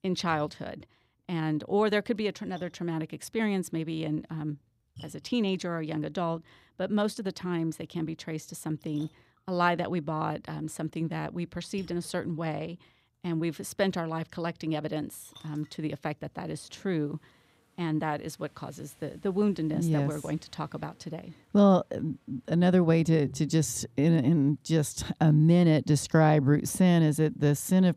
in childhood. And, or there could be another traumatic experience, maybe in, um, as a teenager or a young adult, but most of the times they can be traced to something, a lie that we bought, um, something that we perceived in a certain way, and we've spent our life collecting evidence um, to the effect that that is true, and that is what causes the, the woundedness yes. that we're going to talk about today. Well, another way to, to just in, in just a minute describe root sin is that the sin